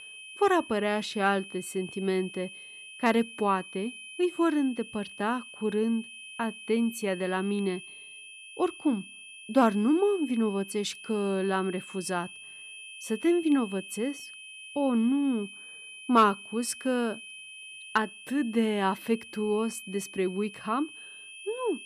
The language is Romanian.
vor apărea și alte sentimente, care poate îi vor îndepărta curând atenția de la mine. Oricum, doar nu mă învinovățești că l-am refuzat. Să te învinovățesc. O nu, m-a acus că. Atât de afectuos despre Wickham? Nu,